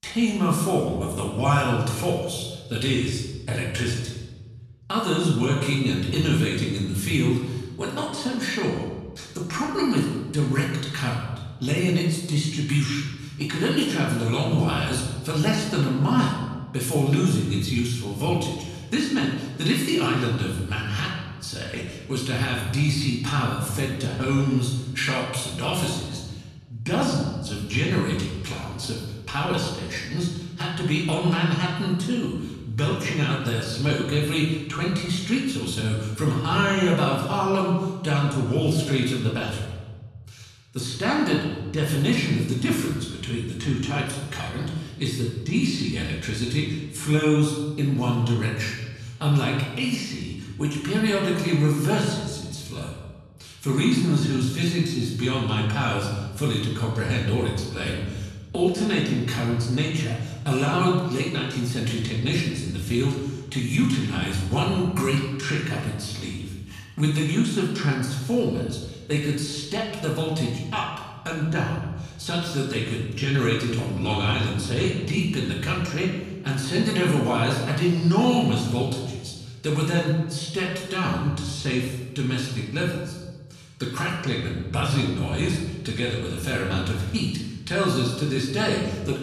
tamer form of the wild force that is electricity. Others working and innovating in the field were not so sure. The problem with direct current lay in its distribution, it could only travel along wires for less than a mile. Before losing its useful voltage. This meant that if the island of Manhattan, say, was to have DC power fed to homes, shops, and offices, dozens of generating plants of power stations had to be on Manhattan too, belching out their smoke every 20 streets or so, from high above Harlem down to Wall Street and the battery. The standard definition of the difference between the two types of current is that DC electricity flows in one direction, unlike AC, which periodically reverses its flow. For reasons whose physics is beyond my powers fully to comprehend or explain, Alternating currents' nature allowed late 19th century technicians in the field to utilize one great trick up its sleeve. With the use of transformers, they could step the voltage up and down, such that they could generate it on Long Island, say, deep in the country, and send it over wires at enormous voltages that were then stepped down to safe domestic levels. The crackling and buzzing noise, together with a fair amount of heat, tells us to this day that